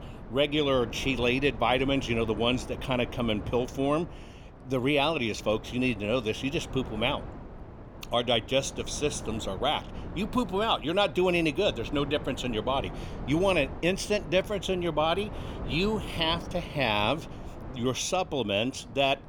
regular chelated vitamins, you know, the ones that kind of come in pill form. The reality is, folks, you need to know this. You just poop them out. Our digestive systems are racked. You poop them out, you're not doing any good. There's no difference in your body. You want an instant difference in your body? You have to have. Your supplements that